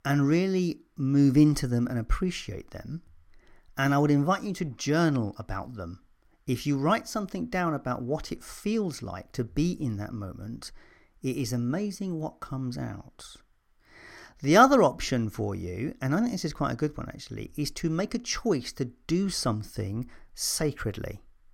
And really move into them and appreciate them. And I would invite you to journal about them. If you write something down about what it feels like to be in that moment, it is amazing what comes out. The other option for you, and I think this is quite a good one actually, is to make a choice to do something sacredly.